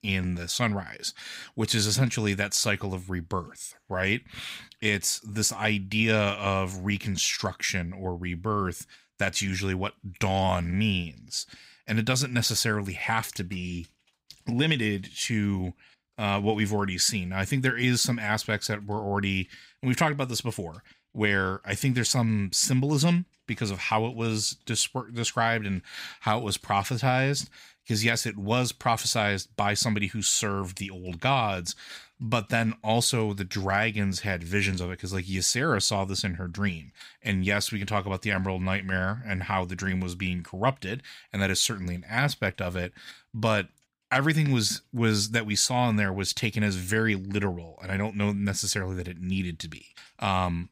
and the sunrise, which is essentially that cycle of rebirth, right? It's this idea of reconstruction or rebirth. That's usually what dawn means. And it doesn't necessarily have to be. Limited to uh, what we've already seen. Now, I think there is some aspects that were already, and we've talked about this before, where I think there's some symbolism because of how it was dis- described and how it was prophesied. Because yes, it was prophesized by somebody who served the old gods, but then also the dragons had visions of it. Because like Yisera saw this in her dream. And yes, we can talk about the Emerald Nightmare and how the dream was being corrupted. And that is certainly an aspect of it. But everything was was that we saw in there was taken as very literal and i don't know necessarily that it needed to be um,